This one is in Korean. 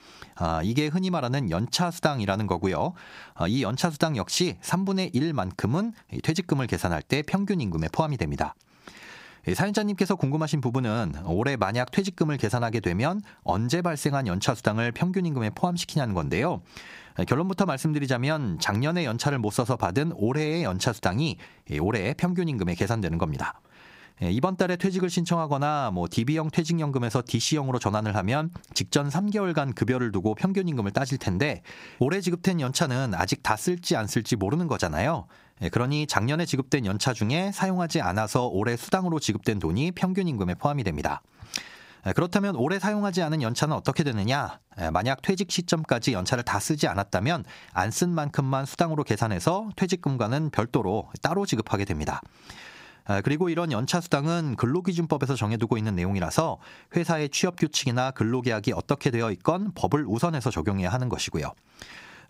이게 흔히 말하는 연차수당이라는 거고요. 이 연차수당 역시 3분의 1만큼은 퇴직금을 계산할 때 평균 임금에 포함이 됩니다. 사인자님께서 궁금하신 부분은 올해 만약 퇴직금을 계산하게 되면 언제 발생한 연차수당을 평균임금에 포함시키냐는 건데요. 결론부터 말씀드리자면 작년에 연차를 못 써서 받은 올해의 연차수당이 올해 평균임금에 계산되는 겁니다. 이번 달에 퇴직을 신청하거나 뭐 DB형 퇴직연금에서 DC형으로 전환을 하면 직전 3개월간 급여를 두고 평균임금을 따질 텐데 올해 지급된 연차는 아직 다 쓸지 안 쓸지 모르는 거잖아요. 그러니 작년에 지급된 연차 중에 사용하지 않아서 올해 수당으로 지급된 돈이 평균 임금에 포함이 됩니다. 그렇다면 올해 사용하지 않은 연차는 어떻게 되느냐 만약 퇴직 시점까지 연차를 다 쓰지 않았다면 안쓴 만큼만 수당으로 계산해서 퇴직금과는 별도로 따로 지급하게 됩니다. 그리고 이런 연차수당은 근로기준법에서 정해두고 있는 내용이라서 회사의 취업규칙이나 근로계약이 어떻게 되어 있건 법을 우선해서 적용해야 하는 것이고요.